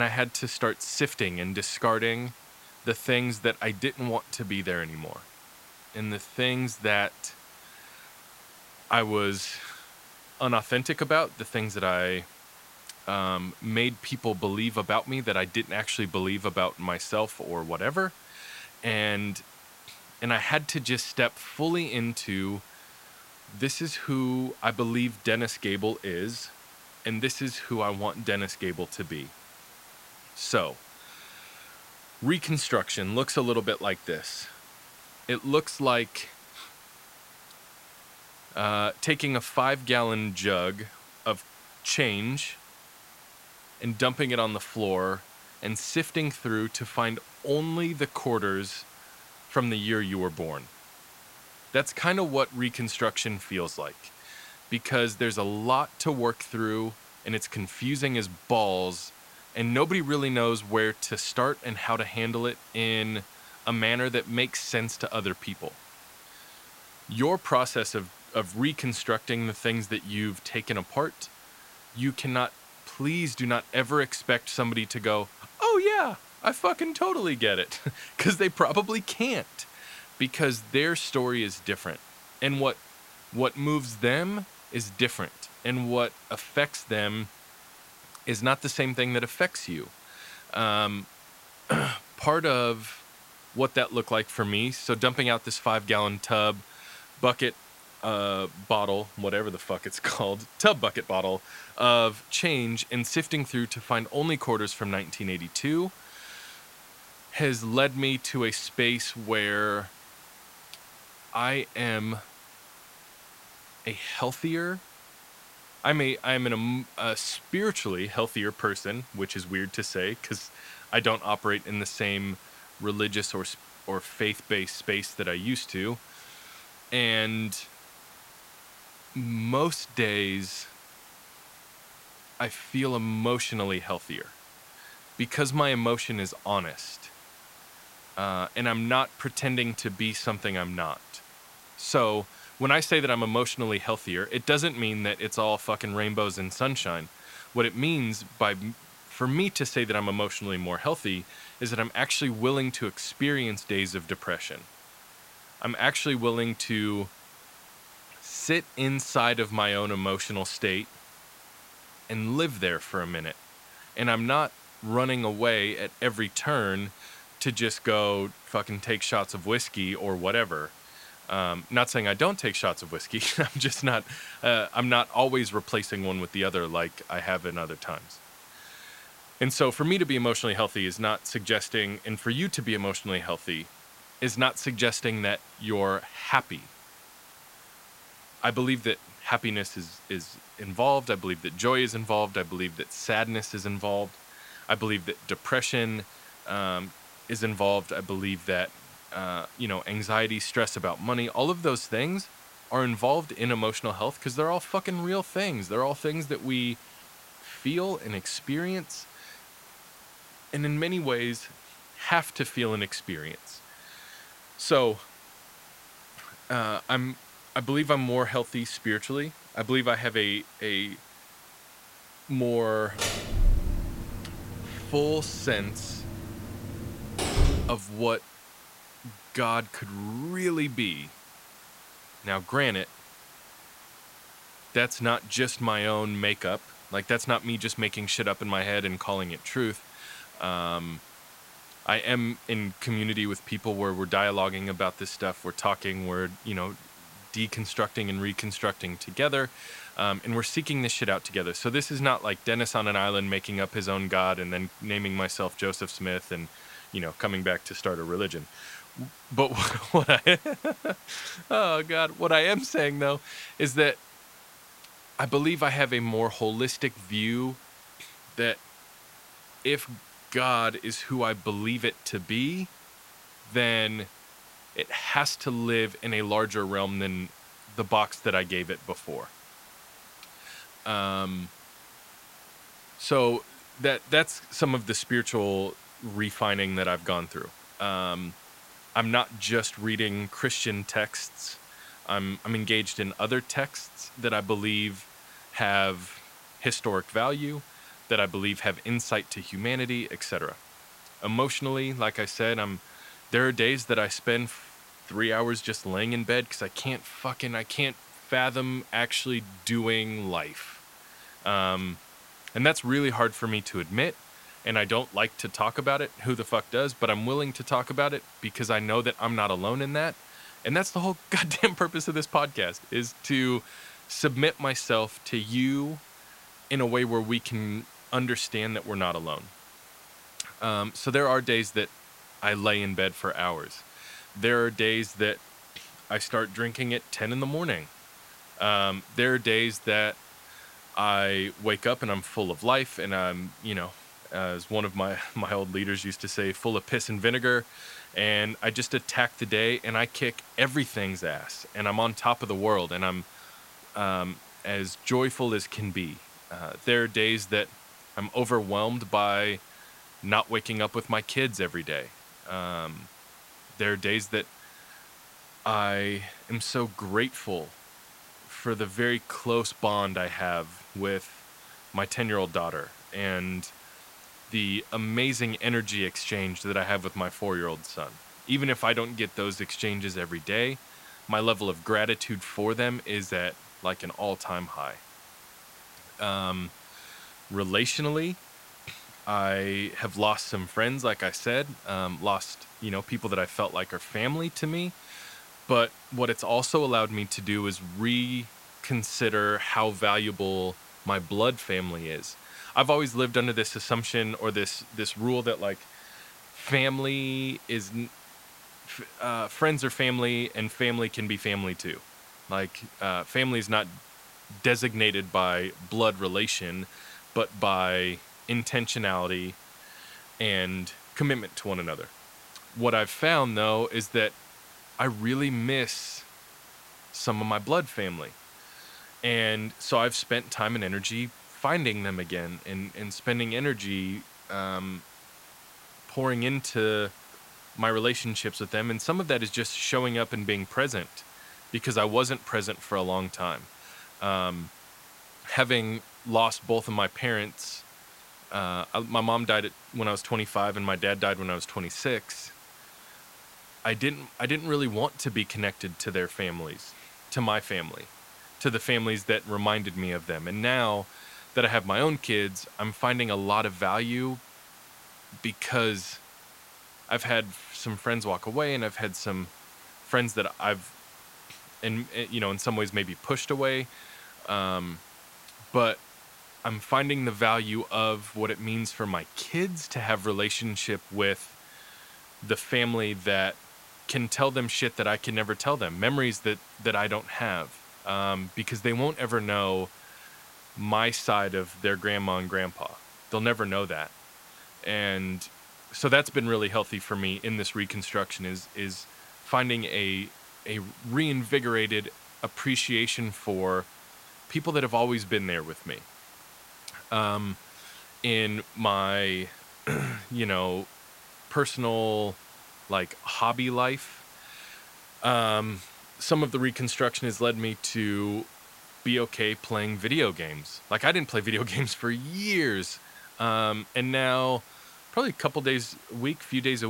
I had to start sifting and discarding the things that I didn't want to be there anymore. And the things that I was unauthentic about, the things that I um, made people believe about me that I didn't actually believe about myself or whatever. And, and I had to just step fully into this is who I believe Dennis Gable is, and this is who I want Dennis Gable to be. So, reconstruction looks a little bit like this it looks like uh, taking a five-gallon jug of change and dumping it on the floor and sifting through to find only the quarters from the year you were born that's kind of what reconstruction feels like because there's a lot to work through and it's confusing as balls and nobody really knows where to start and how to handle it in a manner that makes sense to other people. Your process of, of reconstructing the things that you've taken apart, you cannot, please do not ever expect somebody to go, oh yeah, I fucking totally get it. Because they probably can't, because their story is different. And what, what moves them is different. And what affects them is not the same thing that affects you. Um, part of. What that looked like for me, so dumping out this five-gallon tub, bucket, uh, bottle, whatever the fuck it's called, tub, bucket, bottle of change, and sifting through to find only quarters from 1982, has led me to a space where I am a healthier. I'm a I'm an, a spiritually healthier person, which is weird to say because I don't operate in the same. Religious or or faith based space that I used to, and most days I feel emotionally healthier because my emotion is honest, uh, and I'm not pretending to be something I'm not. So when I say that I'm emotionally healthier, it doesn't mean that it's all fucking rainbows and sunshine. What it means by for me to say that i'm emotionally more healthy is that i'm actually willing to experience days of depression i'm actually willing to sit inside of my own emotional state and live there for a minute and i'm not running away at every turn to just go fucking take shots of whiskey or whatever um, not saying i don't take shots of whiskey i'm just not uh, i'm not always replacing one with the other like i have in other times and so, for me to be emotionally healthy is not suggesting, and for you to be emotionally healthy is not suggesting that you're happy. I believe that happiness is is involved. I believe that joy is involved. I believe that sadness is involved. I believe that depression um, is involved. I believe that uh, you know, anxiety, stress about money, all of those things are involved in emotional health because they're all fucking real things. They're all things that we, Feel and experience, and in many ways, have to feel an experience. So, uh, I'm—I believe I'm more healthy spiritually. I believe I have a a more full sense of what God could really be. Now, granted. That's not just my own makeup. Like, that's not me just making shit up in my head and calling it truth. Um, I am in community with people where we're dialoguing about this stuff. We're talking. We're, you know, deconstructing and reconstructing together. Um, and we're seeking this shit out together. So, this is not like Dennis on an island making up his own God and then naming myself Joseph Smith and, you know, coming back to start a religion. But what I, oh God, what I am saying though is that. I believe I have a more holistic view that if God is who I believe it to be, then it has to live in a larger realm than the box that I gave it before. Um, so that that's some of the spiritual refining that I've gone through. Um, I'm not just reading Christian texts. I'm, I'm engaged in other texts that i believe have historic value that i believe have insight to humanity etc emotionally like i said I'm, there are days that i spend f- three hours just laying in bed because i can't fucking i can't fathom actually doing life um, and that's really hard for me to admit and i don't like to talk about it who the fuck does but i'm willing to talk about it because i know that i'm not alone in that and that's the whole goddamn purpose of this podcast is to submit myself to you in a way where we can understand that we're not alone. Um, so there are days that I lay in bed for hours. There are days that I start drinking at 10 in the morning. Um, there are days that I wake up and I'm full of life and I'm, you know. As one of my, my old leaders used to say, full of piss and vinegar. And I just attack the day and I kick everything's ass. And I'm on top of the world and I'm um, as joyful as can be. Uh, there are days that I'm overwhelmed by not waking up with my kids every day. Um, there are days that I am so grateful for the very close bond I have with my 10 year old daughter. And the amazing energy exchange that I have with my four-year-old son. Even if I don't get those exchanges every day, my level of gratitude for them is at like an all-time high. Um, relationally, I have lost some friends like I said, um, lost you know people that I felt like are family to me. But what it's also allowed me to do is reconsider how valuable, my blood family is i've always lived under this assumption or this, this rule that like family is uh, friends or family and family can be family too like uh, family is not designated by blood relation but by intentionality and commitment to one another what i've found though is that i really miss some of my blood family and so I've spent time and energy finding them again and, and spending energy um, pouring into my relationships with them. And some of that is just showing up and being present because I wasn't present for a long time. Um, having lost both of my parents, uh, I, my mom died at, when I was 25, and my dad died when I was 26. I didn't, I didn't really want to be connected to their families, to my family. To the families that reminded me of them, and now that I have my own kids, I'm finding a lot of value because I've had some friends walk away, and I've had some friends that I've, and you know, in some ways, maybe pushed away. Um, but I'm finding the value of what it means for my kids to have relationship with the family that can tell them shit that I can never tell them, memories that, that I don't have. Um, because they won't ever know my side of their grandma and grandpa. They'll never know that, and so that's been really healthy for me in this reconstruction. Is is finding a a reinvigorated appreciation for people that have always been there with me. Um, in my, you know, personal like hobby life. Um some of the reconstruction has led me to be okay playing video games like i didn't play video games for years um, and now probably a couple days a week few days a